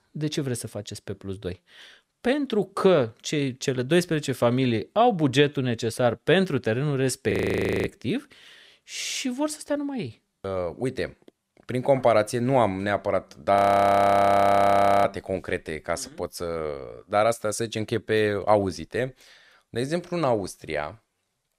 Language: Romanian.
De ce vreți să faceți pe plus 2? Pentru că cei, cele 12 familii au bugetul necesar pentru terenul respectiv și vor să stea numai ei. Uh, uite prin comparație, nu am neapărat date concrete ca să pot să. Dar astea se încheie pe auzite. De exemplu, în Austria,